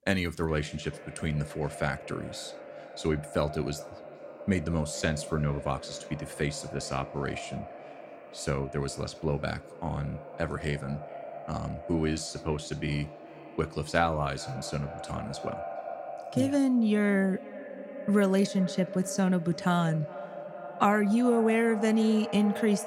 any of the relationships between the four factories. So we felt it was made the most sense for Novavaxes to be the face of this operation. So there was less blowback on Everhaven, um, who is supposed to be Wickliffe's allies in Sona Bhutan as well. Given yeah. your relationship with Sona Bhutan, are you aware of any